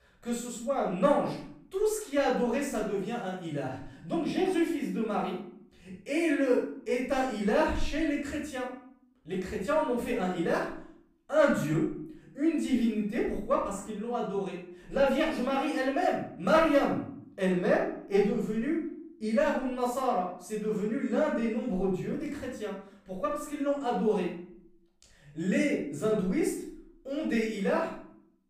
que ce soit un ange, tout ce qui est adoré, ça devient un ilah. Donc Jésus-Fils de Marie est, le, est un ilah chez les chrétiens. Les chrétiens en ont fait un ilah, un dieu, une divinité. Pourquoi Parce qu'ils l'ont adoré. La Vierge Marie elle-même, Mariam, elle-même, est devenue ilah un nasara. C'est devenu l'un des nombreux dieux des chrétiens. Pourquoi Parce qu'ils l'ont adoré. Les hindouistes ont des ilah